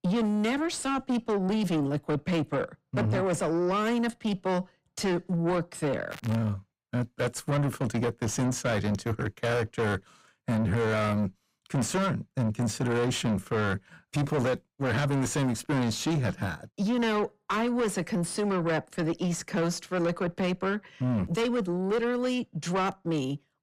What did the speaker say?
you never saw people leaving Liquid Paper, but mm-hmm. there was a line of people to work there. Wow. That, that's wonderful to get this insight into her character and her um, concern and consideration for people that were having the same experience she had had. You know, I was a consumer rep for the East Coast for Liquid Paper. Mm. They would literally drop me